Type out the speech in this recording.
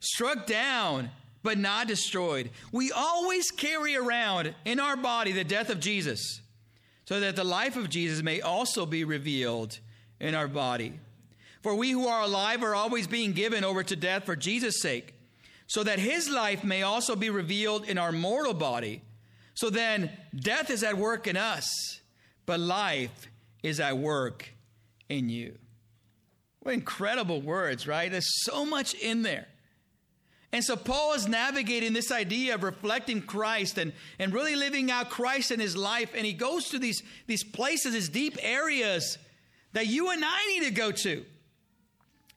struck down, but not destroyed. We always carry around in our body the death of Jesus so that the life of Jesus may also be revealed in our body. For we who are alive are always being given over to death for Jesus' sake, so that his life may also be revealed in our mortal body. So then, death is at work in us, but life is at work in you. What incredible words, right? There's so much in there. And so, Paul is navigating this idea of reflecting Christ and, and really living out Christ in his life. And he goes to these, these places, these deep areas that you and I need to go to.